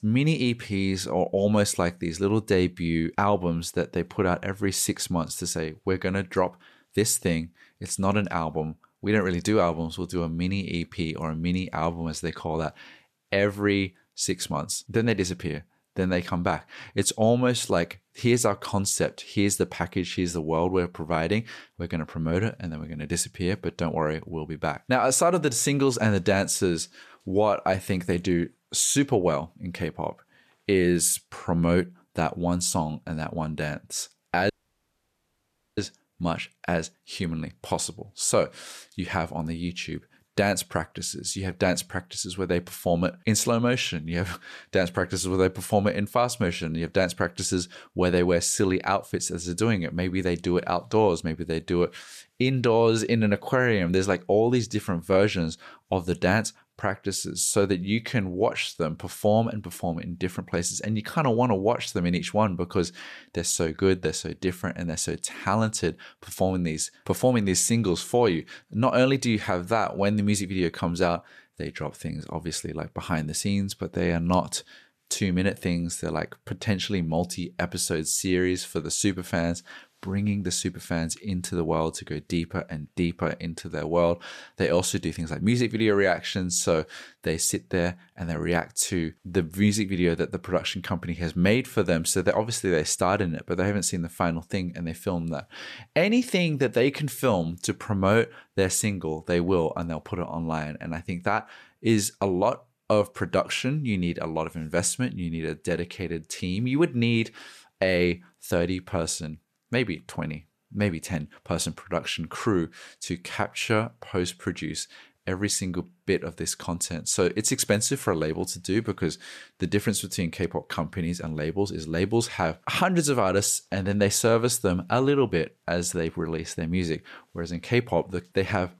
Mini EPs are almost like these little debut albums that they put out every six months to say, We're gonna drop this thing. It's not an album. We don't really do albums. We'll do a mini EP or a mini album, as they call that, every six months. Then they disappear then they come back. It's almost like here's our concept, here's the package, here's the world we're providing. We're going to promote it and then we're going to disappear, but don't worry, we'll be back. Now, aside of the singles and the dances, what I think they do super well in K-pop is promote that one song and that one dance as much as humanly possible. So, you have on the YouTube Dance practices. You have dance practices where they perform it in slow motion. You have dance practices where they perform it in fast motion. You have dance practices where they wear silly outfits as they're doing it. Maybe they do it outdoors. Maybe they do it indoors in an aquarium. There's like all these different versions of the dance practices so that you can watch them perform and perform in different places and you kind of want to watch them in each one because they're so good they're so different and they're so talented performing these performing these singles for you not only do you have that when the music video comes out they drop things obviously like behind the scenes but they are not 2 minute things they're like potentially multi episode series for the super fans Bringing the super fans into the world to go deeper and deeper into their world. They also do things like music video reactions. So they sit there and they react to the music video that the production company has made for them. So obviously they start in it, but they haven't seen the final thing and they film that. Anything that they can film to promote their single, they will and they'll put it online. And I think that is a lot of production. You need a lot of investment. You need a dedicated team. You would need a 30 person. Maybe 20, maybe 10 person production crew to capture, post produce every single. Bit of this content. So it's expensive for a label to do because the difference between K pop companies and labels is labels have hundreds of artists and then they service them a little bit as they release their music. Whereas in K pop, they have